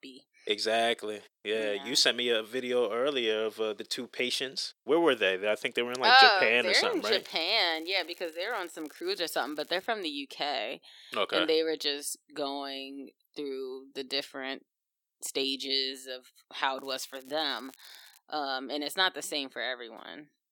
be. Exactly. Yeah. yeah. You sent me a video earlier of uh, the two patients. Where were they? I think they were in like oh, Japan or something. In right? Japan. Yeah, because they're on some cruise or something. But they're from the UK. Okay. And they were just going through the different stages of how it was for them. Um, and it's not the same for everyone.